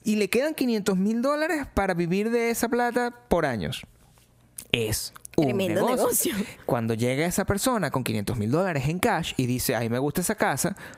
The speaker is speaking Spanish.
y le quedan 500 mil dólares para vivir de esa plata por años. Es un tremendo negocio. negocio. Cuando llega esa persona con 500 mil dólares en cash y dice, Ay, me gusta esa casa,